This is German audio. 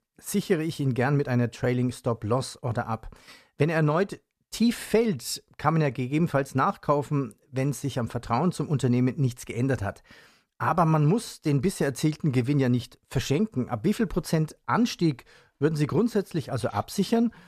sichere ich ihn gern mit einer Trailing Stop Loss oder ab. Wenn er erneut tief fällt, kann man ja gegebenenfalls nachkaufen, wenn sich am Vertrauen zum Unternehmen nichts geändert hat. Aber man muss den bisher erzielten Gewinn ja nicht verschenken. Ab wie viel Prozent Anstieg? Würden Sie grundsätzlich also absichern?